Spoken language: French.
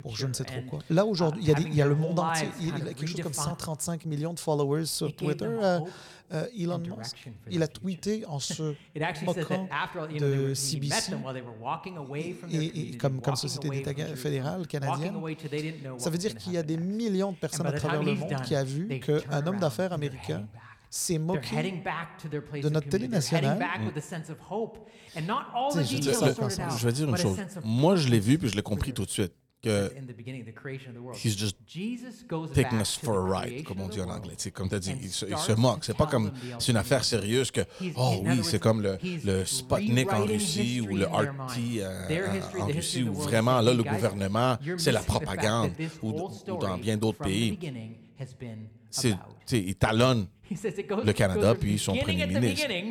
pour je ne sais trop quoi. Là, aujourd'hui, il y a, des, il y a le monde entier. Il y a quelque chose comme 135 millions de followers sur Twitter. Euh, euh, Elon Musk, il a tweeté en se moquant de CBC et, et, et comme, comme société d'État fédérale canadienne. Ça veut dire qu'il y a des millions de personnes à travers le monde qui a vu qu'un homme d'affaires américain s'est moqué de notre télé nationale. Mmh. Je, le, le, sens. je vais dire une chose. Moi, je l'ai vu puis je l'ai compris tout de suite. que he's just taking us for a ride, comme on dit en anglais. T'sais, comme tu as dit, il se, il se moque. C'est pas comme. C'est une affaire sérieuse que. Oh oui, c'est comme le, le Sputnik en Russie ou le RT euh, en, en Russie où vraiment, là, le gouvernement, c'est la propagande ou, ou dans bien d'autres pays. C'est, il talonne le Canada puis son premier ministre.